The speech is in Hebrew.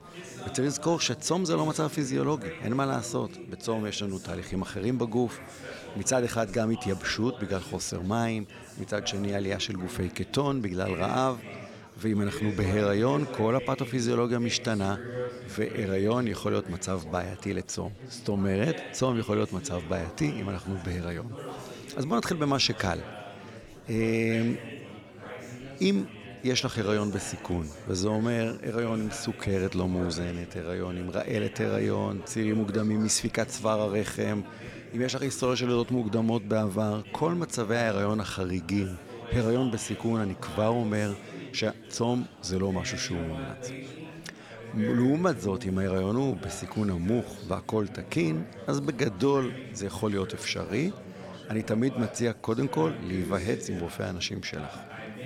וצריך לזכור שצום זה לא מצב פיזיולוגי, אין מה לעשות. בצום יש לנו תהליכים אחרים בגוף. מצד אחד גם התייבשות בגלל חוסר מים, מצד שני עלייה של גופי קטון בגלל רעב. ואם אנחנו בהיריון, כל הפתופיזיולוגיה משתנה, והיריון יכול להיות מצב בעייתי לצום. זאת אומרת, צום יכול להיות מצב בעייתי אם אנחנו בהיריון. אז בואו נתחיל במה שקל. אם יש לך הריון בסיכון, וזה אומר הריון עם סוכרת לא מאוזנת, הריון עם רעלת הריון, צילים מוקדמים מספיקת צוואר הרחם, אם יש לך היסטוריה של לידות מוקדמות בעבר, כל מצבי ההריון החריגים, הריון בסיכון, אני כבר אומר שהצום זה לא משהו שהוא מומלץ. לעומת זאת, אם ההריון הוא בסיכון נמוך והכול תקין, אז בגדול זה יכול להיות אפשרי. אני תמיד מציע, קודם כל, להיוועץ עם רופאי האנשים שלך.